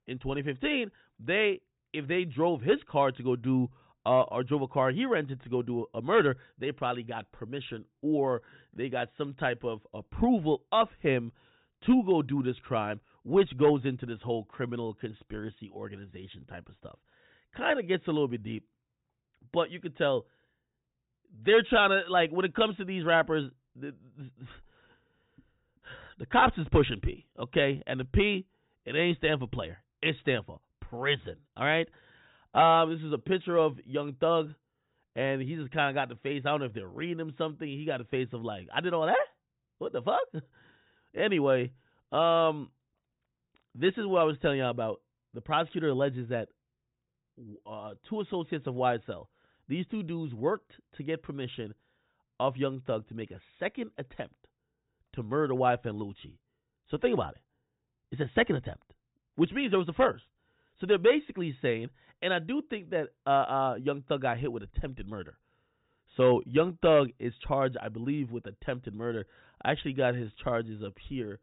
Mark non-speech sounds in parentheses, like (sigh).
in 2015 they if they drove his car to go do uh, or drove a car he rented to go do a murder they probably got permission or they got some type of approval of him to go do this crime which goes into this whole criminal conspiracy organization type of stuff kind of gets a little bit deep but you could tell they're trying to like when it comes to these rappers the, the, the cops is pushing p okay and the p it ain't stand for player it stand for prison all right um, this is a picture of Young Thug, and he just kind of got the face. I don't know if they're reading him something. He got a face of like, I did all that? What the fuck? (laughs) anyway, um, this is what I was telling y'all about. The prosecutor alleges that uh, two associates of YSL, these two dudes, worked to get permission of Young Thug to make a second attempt to murder wife and Lucci. So think about it. It's a second attempt, which means there was a first. So they're basically saying, and I do think that uh, uh, Young Thug got hit with attempted murder. So Young Thug is charged, I believe, with attempted murder. I actually got his charges up here.